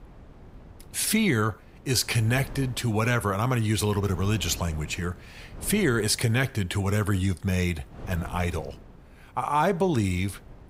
fear is connected to whatever, and I'm going to use a little bit of religious language here. Fear is connected to whatever you've made an idol. I believe